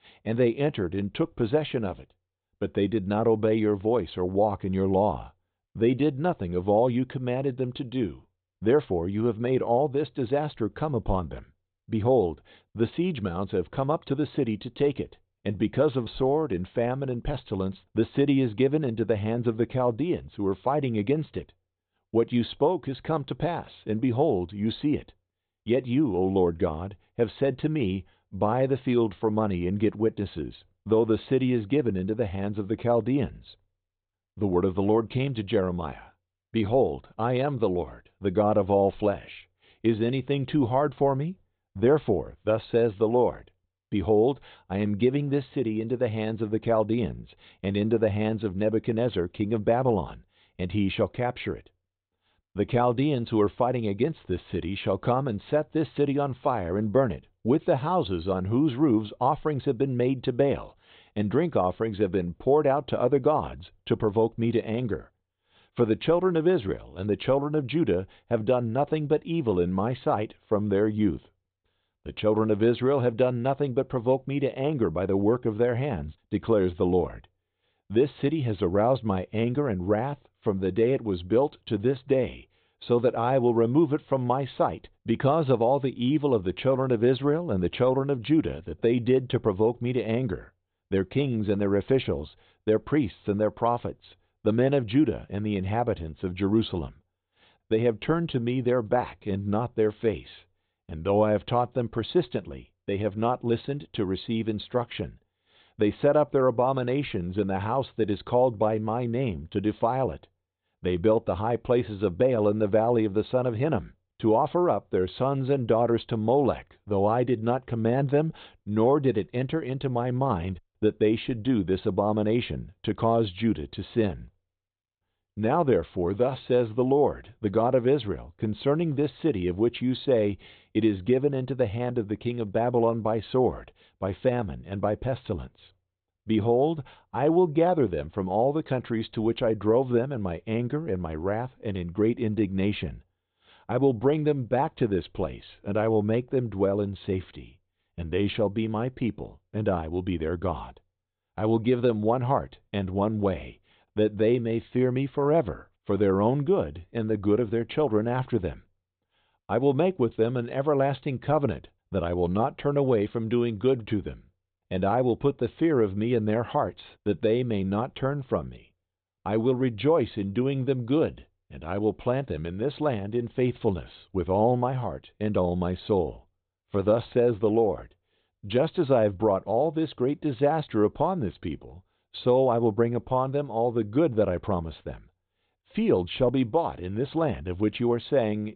And they entered and took possession of it, but they did not obey your voice or walk in your law. They did nothing of all you commanded them to do, therefore you have made all this disaster come upon them. Behold, the siege mounts have come up to the city to take it, and because of sword and famine and pestilence, the city is given into the hands of the Chaldeans who are fighting against it. What you spoke has come to pass, and behold, you see it. Yet you, O Lord God, have said to me, buy the field for money and get witnesses, though the city is given into the hands of the Chaldeans. The word of the Lord came to Jeremiah Behold, I am the Lord, the God of all flesh. Is anything too hard for me? Therefore, thus says the Lord Behold, I am giving this city into the hands of the Chaldeans, and into the hands of Nebuchadnezzar, king of Babylon, and he shall capture it. The Chaldeans who are fighting against this city shall come and set this city on fire and burn it, with the houses on whose roofs offerings have been made to Baal, and drink offerings have been poured out to other gods, to provoke me to anger. For the children of Israel and the children of Judah have done nothing but evil in my sight from their youth. The children of Israel have done nothing but provoke me to anger by the work of their hands, declares the Lord. This city has aroused my anger and wrath from the day it was built to this day, so that I will remove it from my sight, because of all the evil of the children of Israel and the children of Judah that they did to provoke me to anger, their kings and their officials, their priests and their prophets, the men of Judah and the inhabitants of Jerusalem. They have turned to me their back and not their face. And though I have taught them persistently, they have not listened to receive instruction. They set up their abominations in the house that is called by my name, to defile it. They built the high places of Baal in the valley of the son of Hinnom, to offer up their sons and daughters to Molech, though I did not command them, nor did it enter into my mind that they should do this abomination, to cause Judah to sin. Now therefore thus says the Lord, the God of Israel, concerning this city of which you say, It is given into the hand of the king of Babylon by sword, by famine, and by pestilence. Behold, I will gather them from all the countries to which I drove them in my anger and my wrath and in great indignation. I will bring them back to this place, and I will make them dwell in safety. And they shall be my people, and I will be their God. I will give them one heart and one way. That they may fear me forever for their own good and the good of their children after them. I will make with them an everlasting covenant that I will not turn away from doing good to them. And I will put the fear of me in their hearts that they may not turn from me. I will rejoice in doing them good, and I will plant them in this land in faithfulness with all my heart and all my soul. For thus says the Lord Just as I have brought all this great disaster upon this people, so I will bring upon them all the good that I promised them. Fields shall be bought in this land of which you are saying